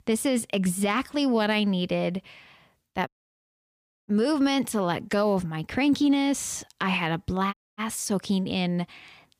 This is exactly what I needed that movement to let go of my crankiness. I had a blast soaking in